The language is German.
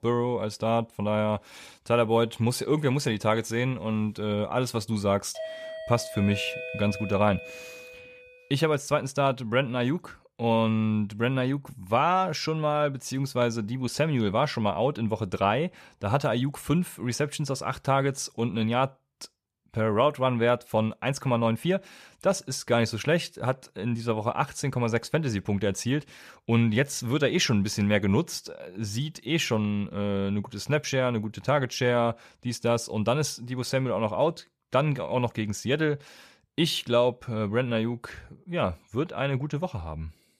Burrow als Start, von daher Tyler Boyd muss irgendwer muss ja die Targets sehen und äh, alles was du sagst passt für mich ganz gut da rein. Ich habe als zweiten Start Brandon Ayuk und Brandon Ayuk war schon mal beziehungsweise Dibu Samuel war schon mal out in Woche 3. Da hatte Ayuk fünf Receptions aus acht Targets und einen Yard per Route Run Wert von 1,94. Das ist gar nicht so schlecht. Hat in dieser Woche 18,6 Fantasy Punkte erzielt und jetzt wird er eh schon ein bisschen mehr genutzt. Sieht eh schon äh, eine gute Snap Share, eine gute Target Share, dies das und dann ist Dibu Samuel auch noch out, dann auch noch gegen Seattle. Ich glaube, Brandon Ayuk, ja, wird eine gute Woche haben.